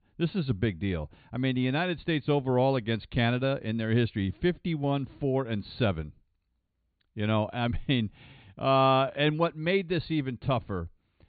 This is a big deal. I mean, the United States overall against Canada in their history: 51, four, and seven. You know, I mean. Uh, and what made this even tougher